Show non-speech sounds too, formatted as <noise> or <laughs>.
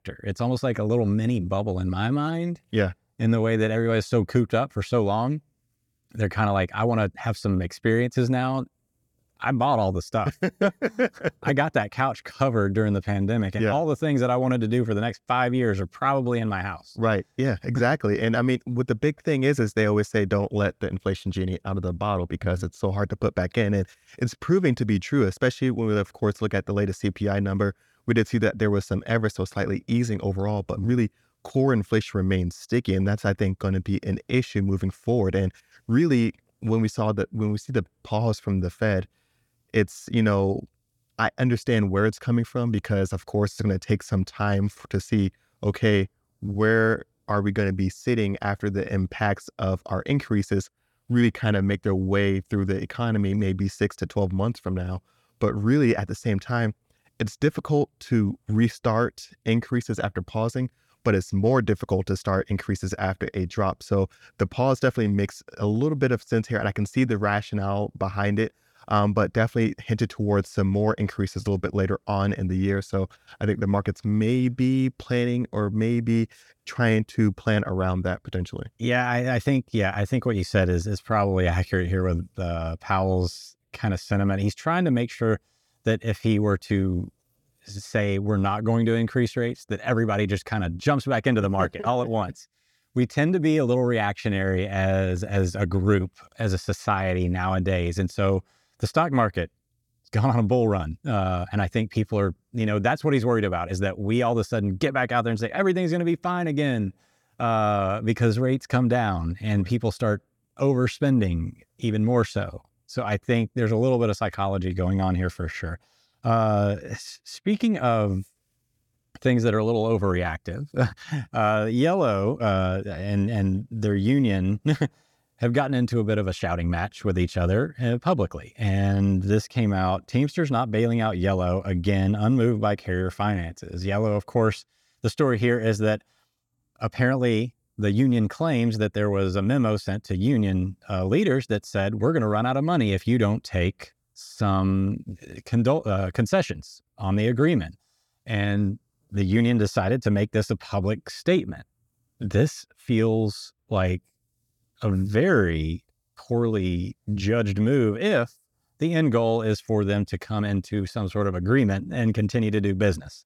it's almost like a little mini bubble in my mind yeah in the way that everybody's so cooped up for so long they're kind of like i want to have some experiences now I bought all the stuff. <laughs> I got that couch covered during the pandemic. And yeah. all the things that I wanted to do for the next five years are probably in my house. Right. Yeah, exactly. And I mean, what the big thing is, is they always say, don't let the inflation genie out of the bottle because it's so hard to put back in. And it's proving to be true, especially when we, of course, look at the latest CPI number. We did see that there was some ever so slightly easing overall, but really core inflation remains sticky. And that's, I think, going to be an issue moving forward. And really, when we saw that, when we see the pause from the Fed, it's, you know, I understand where it's coming from because, of course, it's going to take some time to see, okay, where are we going to be sitting after the impacts of our increases really kind of make their way through the economy, maybe six to 12 months from now. But really, at the same time, it's difficult to restart increases after pausing, but it's more difficult to start increases after a drop. So the pause definitely makes a little bit of sense here. And I can see the rationale behind it. Um, but definitely hinted towards some more increases a little bit later on in the year. So I think the markets may be planning or maybe trying to plan around that potentially. Yeah, I, I think yeah, I think what you said is is probably accurate here with uh, Powell's kind of sentiment. He's trying to make sure that if he were to say we're not going to increase rates, that everybody just kind of jumps back into the market <laughs> all at once. We tend to be a little reactionary as as a group, as a society nowadays, and so. The stock market has gone on a bull run, uh, and I think people are—you know—that's what he's worried about: is that we all of a sudden get back out there and say everything's going to be fine again uh, because rates come down and people start overspending even more so. So I think there's a little bit of psychology going on here for sure. Uh, speaking of things that are a little overreactive, <laughs> uh, Yellow uh, and and their union. <laughs> have gotten into a bit of a shouting match with each other publicly and this came out teamsters not bailing out yellow again unmoved by carrier finances yellow of course the story here is that apparently the union claims that there was a memo sent to union uh, leaders that said we're going to run out of money if you don't take some condol- uh, concessions on the agreement and the union decided to make this a public statement this feels like a very poorly judged move, if the end goal is for them to come into some sort of agreement and continue to do business.